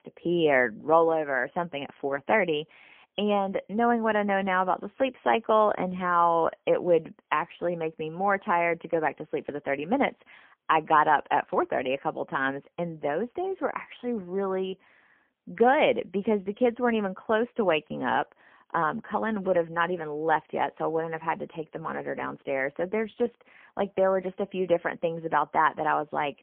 to pee or roll over or something at four thirty and knowing what i know now about the sleep cycle and how it would actually make me more tired to go back to sleep for the 30 minutes i got up at 4.30 a couple times and those days were actually really good because the kids weren't even close to waking up um, cullen would have not even left yet so i wouldn't have had to take the monitor downstairs so there's just like there were just a few different things about that that i was like